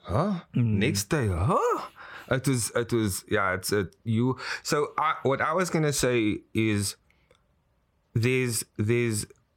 Huh mm. Next day Huh it was it was yeah it's it, you so i what i was gonna say is there's there's